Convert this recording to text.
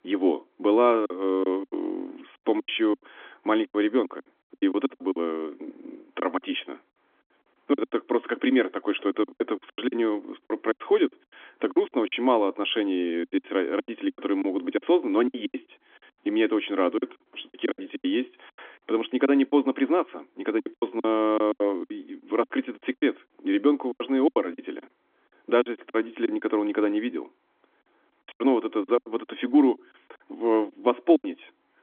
его была э, с помощью маленького ребенка. И вот это было травматично. Ну, это, это просто как пример такой, что это, это, к сожалению, происходит. Это грустно. Очень мало отношений здесь родителей, которые могут быть осознаны. Но они есть. И меня это очень радует, что такие родители есть. Потому что никогда не поздно признаться. Никогда не поздно раскрыть этот секрет. И ребенку важны оба родителя. Даже если это родители, которого он никогда не видел все равно вот, это, вот эту фигуру восполнить.